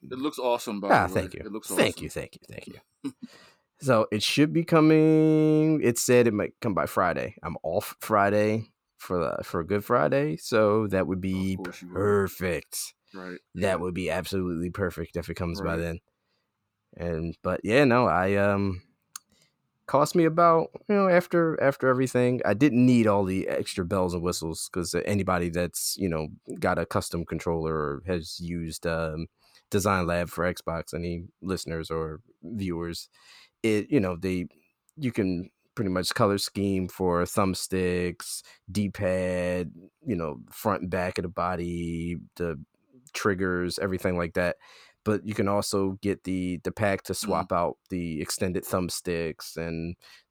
It looks awesome. By ah, thank, way. You. It looks awesome. thank you, thank you, thank you, thank you. So it should be coming. It said it might come by Friday. I'm off Friday for uh, for a Good Friday, so that would be perfect. Right. perfect. right, that would be absolutely perfect if it comes right. by then. And but yeah, no, I um cost me about you know after after everything i didn't need all the extra bells and whistles because anybody that's you know got a custom controller or has used um, design lab for xbox any listeners or viewers it you know they you can pretty much color scheme for thumbsticks d-pad you know front and back of the body the triggers everything like that but you can also get the the pack to swap mm-hmm. out the extended thumbsticks and